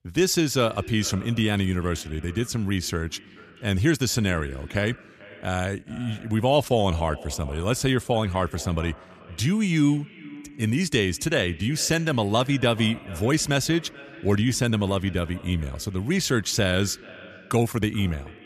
this is a, a piece from Indiana University. They did some research, and here's the scenario. Okay. Uh, we've all fallen hard for somebody. Let's say you're falling hard for somebody. Do you, in these days today, do you send them a lovey-dovey voice message or do you send them a lovey-dovey email? So the research says, go for the email.